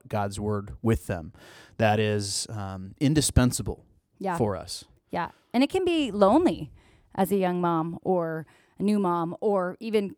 God's word with them. That is um, indispensable yeah. for us. Yeah. And it can be lonely. As a young mom, or a new mom, or even